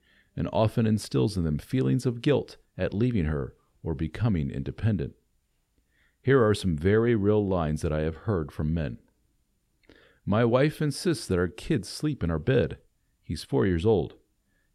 and often instills in them feelings of guilt at leaving her or becoming independent. Here are some very real lines that I have heard from men My wife insists that our kids sleep in our bed. He's four years old.